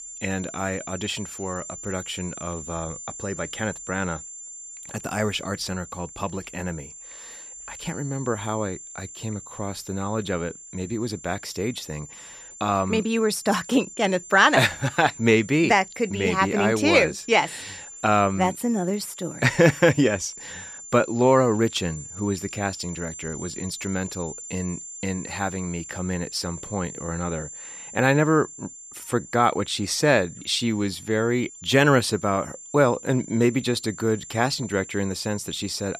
and I auditioned for a production of uh, a play by Kenneth Branagh at the irish Arts center called public enemy i can't remember how i, I came across the knowledge of it maybe it was a backstage thing um, maybe you were stalking kenneth branagh maybe that could be maybe happening I too was. yes um, that's another story yes but laura richen who is the casting director was instrumental in in having me come in at some point or another and i never forgot what she said she was very generous about her. well and maybe just a good casting director in the sense that she said